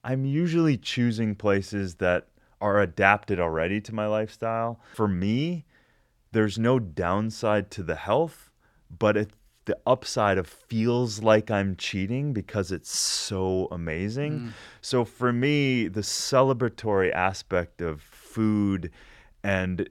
I'm usually choosing places that are adapted already to my lifestyle. For me, there's no downside to the health, but it's the upside of feels like I'm cheating because it's so amazing. Mm. So for me, the celebratory aspect of food and